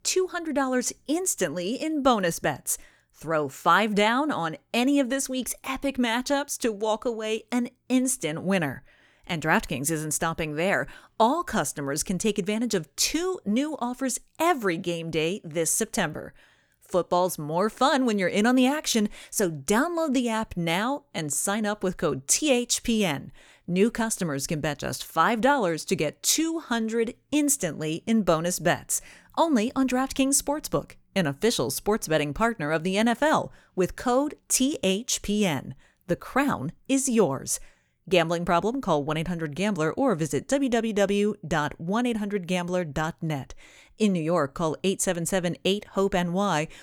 $200 instantly in bonus bets. Throw five down on any of this week's epic matchups to walk away an instant winner. And DraftKings isn't stopping there. All customers can take advantage of two new offers every game day this September. Football's more fun when you're in on the action, so download the app now and sign up with code THPN. New customers can bet just $5 to get 200 instantly in bonus bets only on DraftKings Sportsbook, an official sports betting partner of the NFL, with code THPN. The crown is yours. Gambling problem call 1-800-GAMBLER or visit www.1800gambler.net. In New York call 877-8HOPE-NY